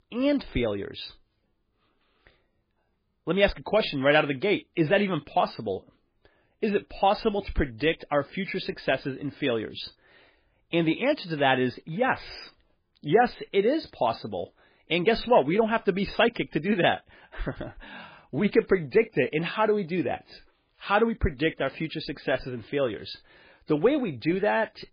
and failures. Let me ask a question right out of the gate Is that even possible? Is it possible to predict our future successes and failures? And the answer to that is yes. Yes, it is possible. And guess what, we don't have to be psychic to do that. we can predict it. And how do we do that? How do we predict our future successes and failures? The way we do that